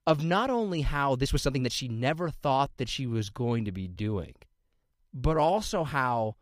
of not only how this was something that she never thought that she was going to be doing but also how